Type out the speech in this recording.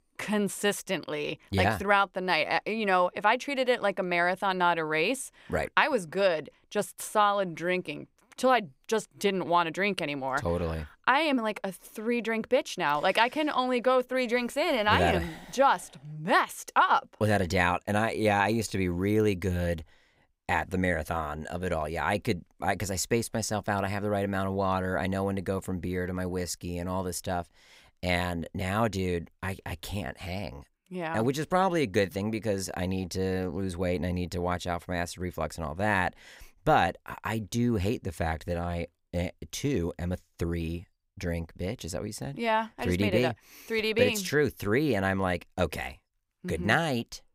consistently yeah. like throughout the night you know if i treated it like a marathon not a race right i was good just solid drinking Till I just didn't want to drink anymore. Totally, I am like a three drink bitch now. Like I can only go three drinks in, and without I am a, just messed up. Without a doubt, and I yeah, I used to be really good at the marathon of it all. Yeah, I could because I, I spaced myself out. I have the right amount of water. I know when to go from beer to my whiskey and all this stuff. And now, dude, I I can't hang. Yeah, now, which is probably a good thing because I need to lose weight and I need to watch out for my acid reflux and all that. But I do hate the fact that I, eh, too, am a three drink bitch. Is that what you said? Yeah. 3DB. It 3DB. it's true. Three. And I'm like, okay, mm-hmm. good night.